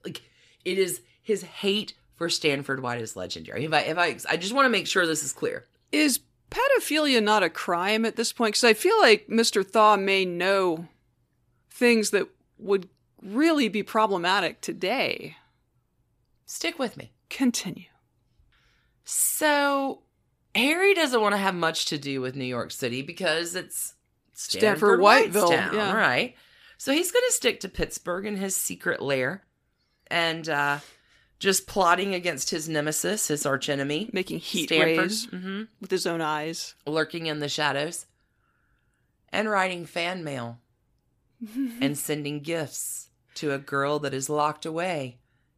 like it is his hate for stanford white is legendary if i if I, I just want to make sure this is clear is pedophilia not a crime at this point because i feel like mr thaw may know things that would really be problematic today stick with me continue so, Harry doesn't want to have much to do with New York City because it's Stanford, Stanford Whiteville, Town, yeah. right? So he's going to stick to Pittsburgh in his secret lair, and uh, just plotting against his nemesis, his archenemy, making heat waves mm-hmm. with his own eyes, lurking in the shadows, and writing fan mail and sending gifts to a girl that is locked away